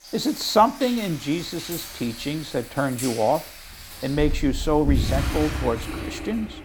Is it something in Jesus' teachings that turns you off and makes you so resentful towards Christians?